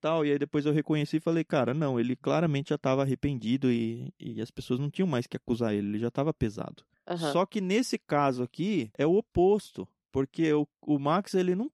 tal. E aí depois eu reconheci e falei, cara, não, ele claramente já tava arrependido e, e as pessoas não tinham mais que acusar ele, ele já tava pesado. Uhum. Só que nesse caso aqui é o oposto, porque o, o Max ele não